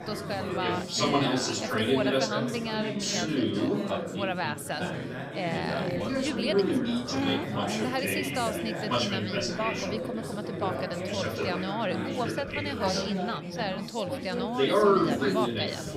oss själva eh, efter hårda förhandlingar med eh, våra väsen, eh, julledigt. Mm, mm. Det här är sista avsnittet innan vi är tillbaka. Och vi kommer komma tillbaka den 12 januari. Oavsett vad ni har hört innan så är det den 12 januari som vi är tillbaka igen.